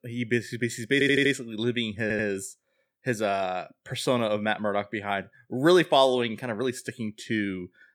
He basically he's basically living his his uh persona of Matt Murdock behind. Really following, kind of really sticking to